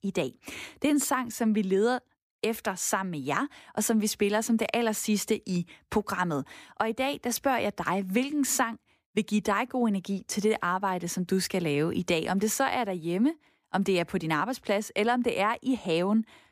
i dag. Det er en sang, som vi leder efter sammen med jer, og som vi spiller som det aller sidste i programmet. Og i dag, der spørger jeg dig, hvilken sang vil give dig god energi til det arbejde, som du skal lave i dag. Om det så er derhjemme, om det er på din arbejdsplads, eller om det er i haven,